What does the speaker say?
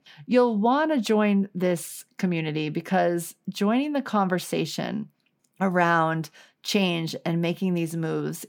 You'll want to join this community because joining the conversation around change and making these moves